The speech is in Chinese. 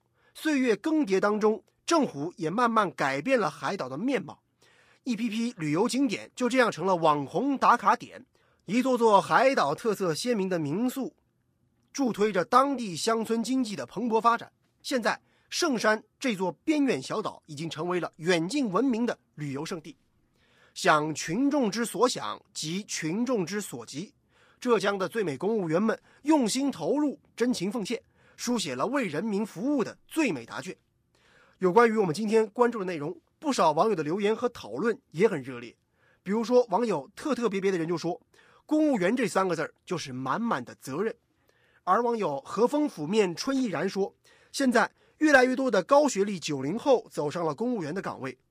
，岁月更迭当中。政府也慢慢改变了海岛的面貌，一批批旅游景点就这样成了网红打卡点，一座座海岛特色鲜明的民宿，助推着当地乡村经济的蓬勃发展。现在，圣山这座边远小岛已经成为了远近闻名的旅游胜地。想群众之所想，急群众之所急，浙江的最美公务员们用心投入，真情奉献，书写了为人民服务的最美答卷。有关于我们今天关注的内容，不少网友的留言和讨论也很热烈。比如说，网友特特别别的人就说：“公务员这三个字儿就是满满的责任。”而网友和风拂面春意然说：“现在越来越多的高学历九零后走上了公务员的岗位